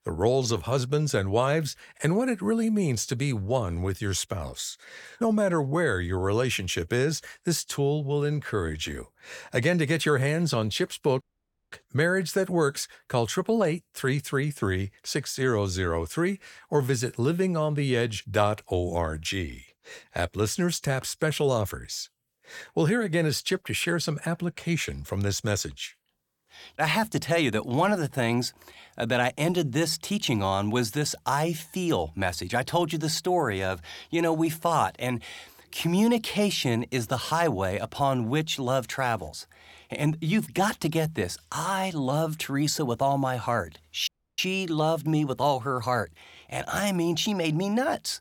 the roles of husbands and wives, and what it really means to be one with your spouse. No matter where your relationship is, this tool will encourage you. Again, to get your hands on Chip's book, Marriage That Works, call 888 333 6003 or visit livingontheedge.org. App Listeners tap special offers. Well, here again is Chip to share some application from this message. I have to tell you that one of the things that I ended this teaching on was this I feel message. I told you the story of, you know, we fought, and communication is the highway upon which love travels. And you've got to get this. I love Teresa with all my heart. She loved me with all her heart. And I mean, she made me nuts.